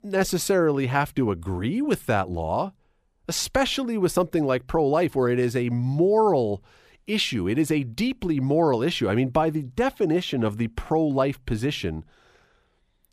necessarily have to agree with that law especially with something like pro life where it is a moral issue it is a deeply moral issue i mean by the definition of the pro life position